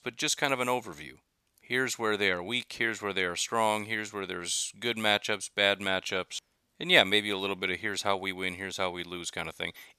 but just kind of an overview. Here's where they are weak. Here's where they are strong. Here's where there's good matchups, bad matchups. And yeah, maybe a little bit of here's how we win, here's how we lose kind of thing.